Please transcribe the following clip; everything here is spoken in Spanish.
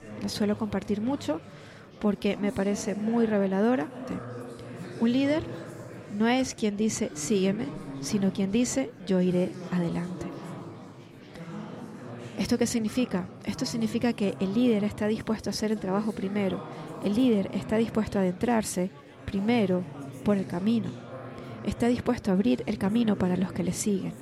la suelo compartir mucho porque me parece muy reveladora. Un líder no es quien dice sígueme, sino quien dice yo iré adelante. ¿Esto qué significa? Esto significa que el líder está dispuesto a hacer el trabajo primero, el líder está dispuesto a adentrarse primero por el camino, está dispuesto a abrir el camino para los que le siguen.